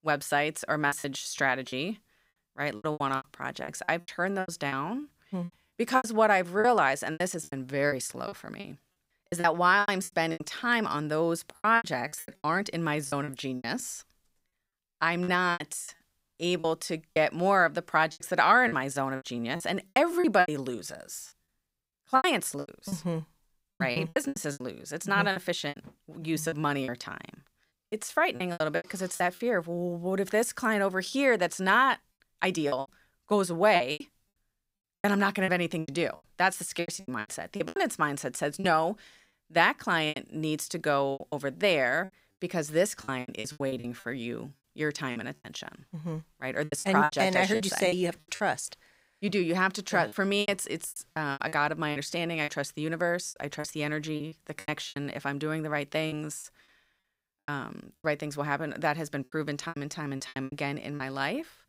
websites or message strategy right little one-off projects i've turned those down hmm. because what i've realized and this has been very slow for me is that while i'm spending time on those projects that aren't in my zone of genius i'm not Able to get more of the projects that are in my zone of genius, and everybody loses. Clients lose, mm-hmm. right? Mm-hmm. Businesses lose. It's not mm-hmm. an efficient use of money or time. It's frightening a little bit because it's that fear of, well, what if this client over here that's not ideal goes away, then I'm not going to have anything to do? That's the scarcity mindset. The abundance mindset says, no, that client needs to go over there because this client is waiting for you. Your time and attention, mm-hmm. right? Or this project? And, and I, I heard you say. say you have to trust. You do. You have to trust. Yeah. For me, it's it's um, a god of my understanding. I trust the universe. I trust the energy, the connection. If I'm doing the right things, um, the right things will happen. That has been proven time and time and time again in my life.